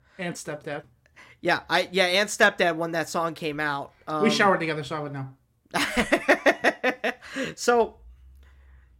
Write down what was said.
And stepdad. Yeah, I yeah and stepdad when that song came out. Um, we showered together, so I would know. so,